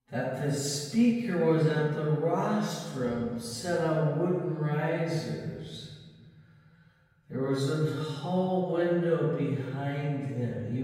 That the speaker was at the rostrum set on wooden risers. There was a tall window behind him. He